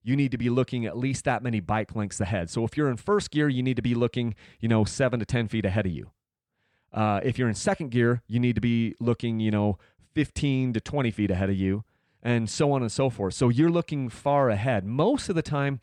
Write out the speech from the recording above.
you need to be looking at least that many bike lengths ahead. So if you're in first gear, you need to be looking, you know, seven to ten feet ahead of you. Uh, if you're in second gear, you need to be looking, you know, fifteen to twenty feet ahead of you. And so on and so forth. So, you're looking far ahead. Most of the time,